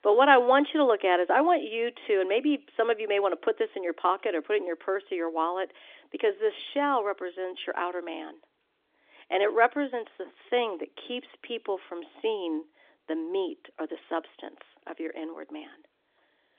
But what I want you to look at is, I want you to, and maybe some of you may want to put this in your pocket or put it in your purse or your wallet, because this shell represents your outer man. And it represents the thing that keeps people from seeing the meat or the substance of your inward man.